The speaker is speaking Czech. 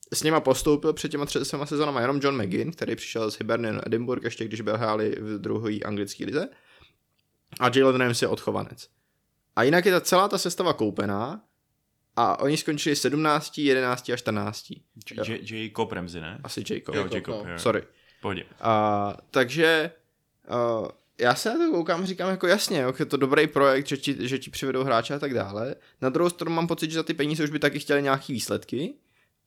s nima postoupil před těma třeba sezónama jenom John McGinn, který přišel z Hibernian Edinburgh, ještě když byl hráli v druhé anglické lize a J- Jalen Ramsey odchovanec. A jinak je ta celá ta sestava koupená, a oni skončili 17., 11. a 14. J.K. J, J. Premzi, ne? Asi J Co, jo, Co, Jacob, no. jo, Sorry. A, takže a, já se na to koukám, říkám jako jasně, jo, je to dobrý projekt, že ti, že ti přivedou hráče a tak dále. Na druhou stranu mám pocit, že za ty peníze už by taky chtěli nějaký výsledky.